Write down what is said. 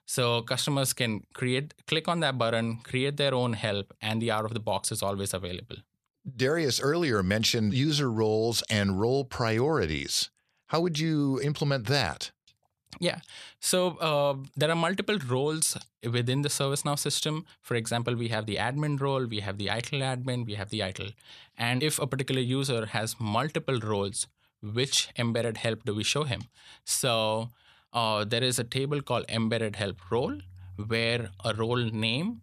so customers can create, click on that button create their own help and the out of the box is always available darius earlier mentioned user roles and role priorities how would you implement that yeah so uh, there are multiple roles within the servicenow system for example we have the admin role we have the itl admin we have the itl and if a particular user has multiple roles which embedded help do we show him so uh, there is a table called Embedded Help Role, where a role name,